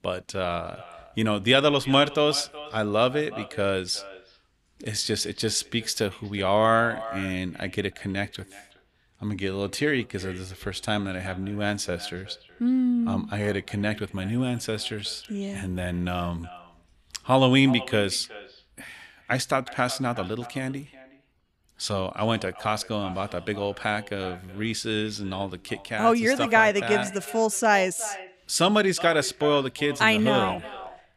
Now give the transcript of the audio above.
But uh, you know, the other los muertos, I love it because it's just it just speaks to who we are, and I get to connect with. I'm gonna get a little teary because this is the first time that I have new ancestors. Mm. Um, I get to connect with my new ancestors, yeah. and then. um halloween because i stopped passing out the little candy so i went to costco and bought that big old pack of reese's and all the kit kats oh you're and stuff the guy like that, that gives the full size somebody's got to spoil the kids in the i know